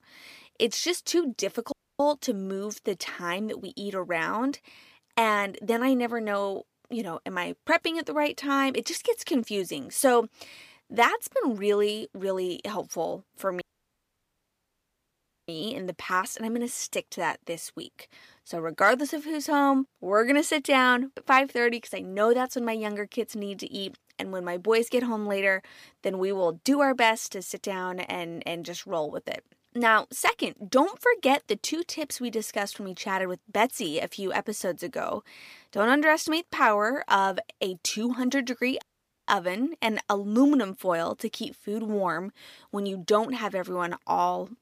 It's just too difficult to move the time that we eat around. and then I never know, you know, am I prepping at the right time? It just gets confusing. So that's been really, really helpful for me in the past and I'm gonna to stick to that this week. So regardless of who's home, we're gonna sit down at 5:30 because I know that's when my younger kids need to eat. and when my boys get home later, then we will do our best to sit down and and just roll with it. Now, second, don't forget the two tips we discussed when we chatted with Betsy a few episodes ago. Don't underestimate the power of a 200 degree oven and aluminum foil to keep food warm when you don't have everyone all